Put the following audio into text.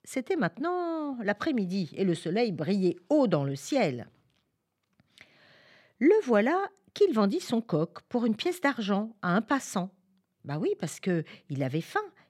C'était maintenant l'après-midi et le soleil brillait haut dans le ciel. Le voilà qu'il vendit son coq pour une pièce d'argent à un passant. Ben bah oui, parce qu'il avait faim